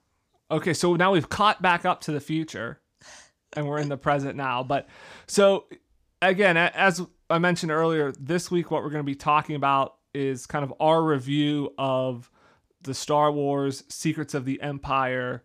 Okay, so now we've caught back up to the future and we're in the present now. But so again, as I mentioned earlier, this week what we're going to be talking about is kind of our review of the Star Wars Secrets of the Empire.